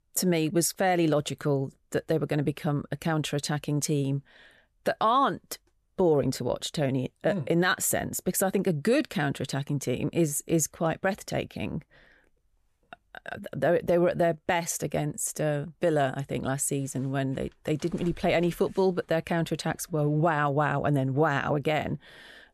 to me was fairly logical that they were going to become a counter-attacking team that aren't boring to watch. Tony, uh, oh. in that sense, because I think a good counter-attacking team is is quite breathtaking. They were at their best against uh, Villa, I think, last season when they, they didn't really play any football, but their counter attacks were wow, wow, and then wow again.